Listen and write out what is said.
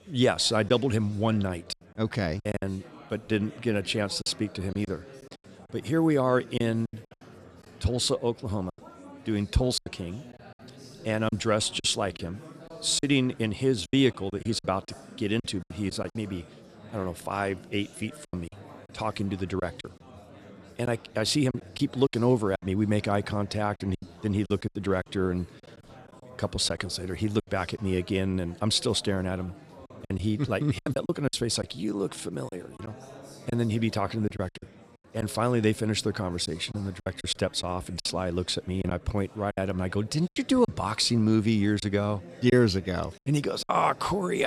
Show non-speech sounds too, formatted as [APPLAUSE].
Yes, I doubled him one night. Okay, and but didn't get a chance to speak to him either. But here we are in Tulsa, Oklahoma, doing Tulsa King, and I'm dressed just like him, sitting in his vehicle that he's about to get into. But he's like maybe I don't know five eight feet from me, talking to the director, and I I see him keep looking over at me. We make eye contact, and he then he'd look at the director and couple seconds later, he'd look back at me again and I'm still staring at him. And he'd like [LAUGHS] he had that look on his face, like you look familiar, you know? And then he'd be talking to the director. And finally they finish their conversation and the director steps off and sly looks at me and I point right at him and I go, Didn't you do a boxing movie years ago? Years ago. And he goes, Oh, Corey,